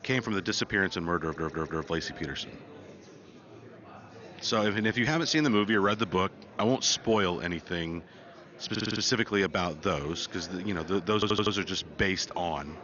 came from the disappearance and murder of Lacey Peterson. Oh, that's crazy. So, I mean, if you haven't seen the movie or read the book, I won't spoil anything specifically about those because, you know, the, those are just based on